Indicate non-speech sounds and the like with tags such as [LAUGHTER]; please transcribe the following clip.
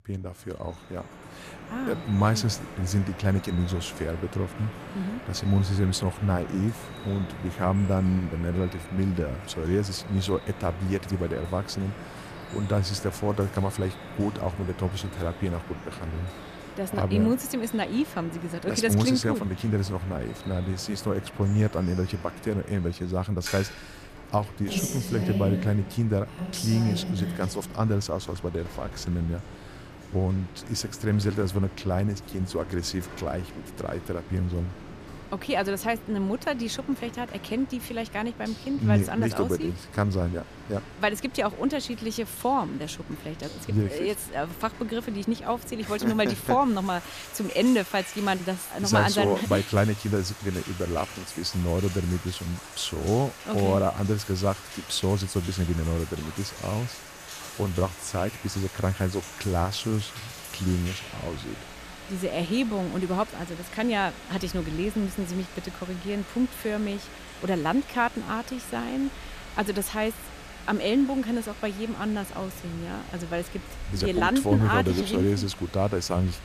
dafür auch. Ja, ah, meistens okay. sind die kleinen Kinder nicht so schwer betroffen. Mhm. Das Immunsystem ist noch naiv und wir haben dann eine relativ milde. Sorry, es ist nicht so etabliert wie bei den Erwachsenen. Und das ist der Vorteil, das kann man vielleicht gut auch mit der topischen Therapie noch gut behandeln. Das Na- Immunsystem ist naiv, haben Sie gesagt? Okay, das Immunsystem das von den Kindern ist noch naiv. Na, Sie ist noch exponiert an irgendwelche Bakterien und irgendwelche Sachen. Das heißt, auch die Schuppenflechte bei den kleinen Kindern sieht ganz oft anders aus als bei den Erwachsenen. Ja. Und es ist extrem selten, dass wir ein kleines Kind so aggressiv gleich mit drei Therapien sollen. Okay, also das heißt, eine Mutter, die Schuppenflechte hat, erkennt die vielleicht gar nicht beim Kind, weil nee, es anders nicht aussieht. Überlegt. Kann sein, ja. ja. Weil es gibt ja auch unterschiedliche Formen der Schuppenflechte. Es gibt Richtig. jetzt Fachbegriffe, die ich nicht aufzähle. Ich wollte nur mal die Form [LAUGHS] nochmal zum Ende, falls jemand das nochmal anzeigt. So, bei kleinen Kindern ist es wie eine Überlappung zwischen Neurodermitis und PSO. Okay. Oder anders gesagt, die PSO sieht so ein bisschen wie eine Neurodermitis aus. Und braucht Zeit, bis diese Krankheit so klassisch, klinges aussieht. Diese Erhebung und überhaupt, also, das kann ja, hatte ich nur gelesen, müssen Sie mich bitte korrigieren, punktförmig oder landkartenartig sein. Also, das heißt, am Ellenbogen kann es auch bei jedem anders aussehen, ja? Also, weil es gibt Dieser hier Diese Psoriasis gutata ist eigentlich